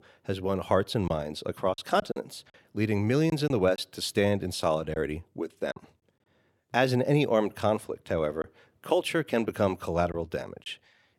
has won hearts and minds across continents, leading millions in the West to stand in solidarity with them. As in any armed conflict, however, culture can become collateral damage.